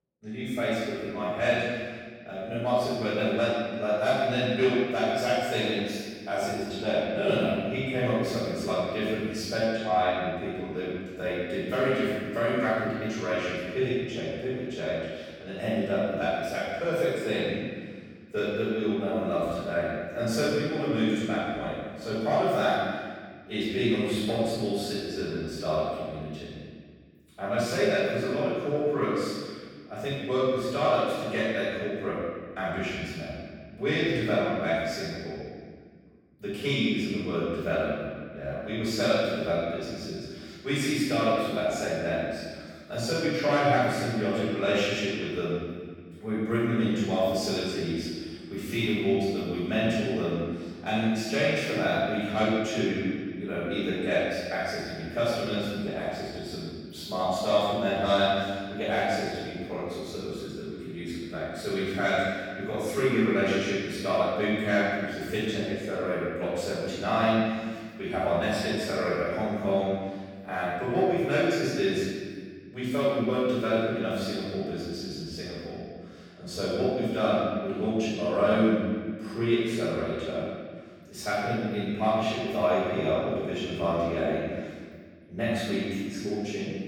the new Facebook in my head. Uh, you know, Mark Zuckerberg never went like that, and then built that exact thing, and it's as it is today. No, no, no. He came up with something slightly different. He spent time with people. They, they did very different, very rapid iterations, pivoted change, pivoted change, and it ended up with that exact perfect thing that, that we all know and love today. And so we want to move to that point. So part of that is being a responsible citizen in the startup community. And I say that because a lot of corporates, I think, work with startups to get their corporate ambitions met. We're the development bank of Singapore. The key is in the word development. Yeah, we were set up to develop businesses. We see startups with that same lens. And so we try and have a symbiotic relationship with them. We bring them into our facilities. We feed and water them. We mentor them, and in exchange for that, we hope to, you know, either get access to new customers. We get access to some smart staff we may hire. We get access to new products or services that we can use at the bank. So we've had we've got a three year relationship with Startup Bootcamp, which is a fintech accelerator at Block seventy nine. We have our Nest accelerator at Hong Kong, and but what we've noticed is. We felt we weren't developing enough Singapore businesses in Singapore. And so, what we've done, we're launching our own pre accelerator. It's happening in partnership with IAPL, a division of IDA. Next week, it's launching